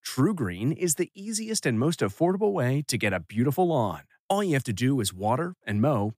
True Green is the easiest and most affordable way to get a beautiful lawn. All you have to do is water and mow,